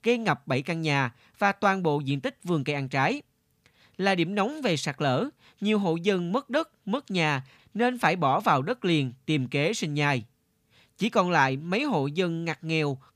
gây ngập 7 căn nhà và toàn bộ diện tích vườn cây ăn trái. Là điểm nóng về sạt lở, nhiều hộ dân mất đất, mất nhà nên phải bỏ vào đất liền tìm kế sinh nhai. Chỉ còn lại mấy hộ dân ngặt nghèo